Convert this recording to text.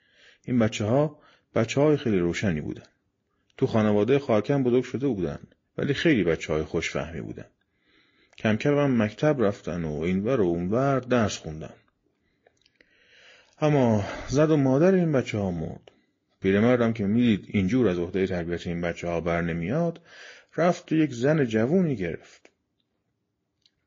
این بچه ها بچه های خیلی روشنی بودن. تو خانواده خاکم بزرگ شده بودن ولی خیلی بچه های خوش فهمی بودن. کم کم هم مکتب رفتن و این و اونور درس خوندن. اما زد و مادر این بچه ها مرد. پیرمردم که میدید اینجور از عهده تربیت این بچه ها بر رفت و یک زن جوونی گرفت